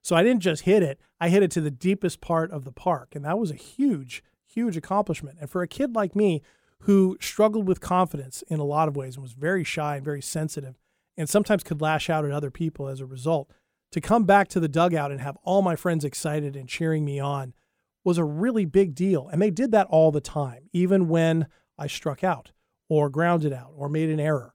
So, I didn't just hit it. I hit it to the deepest part of the park. And that was a huge, huge accomplishment. And for a kid like me who struggled with confidence in a lot of ways and was very shy and very sensitive and sometimes could lash out at other people as a result, to come back to the dugout and have all my friends excited and cheering me on was a really big deal. And they did that all the time, even when I struck out or grounded out or made an error.